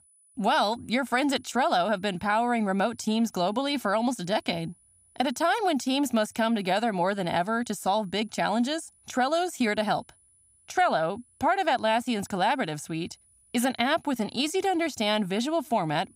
Well, your friends at Trello have been powering remote teams globally for almost a decade. At a time when teams must come together more than ever to solve big challenges, Trello's here to help. Trello, part of Atlassian's collaborative suite, is an app with an easy to understand visual format